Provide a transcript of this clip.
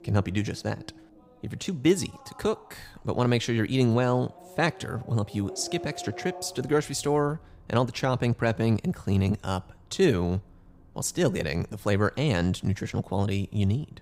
can help you do just that. If you're too busy to cook but want to make sure you're eating well, Factor will help you skip extra trips to the grocery store and all the chopping, prepping, and cleaning up too, while still getting the flavor and nutritional quality you need.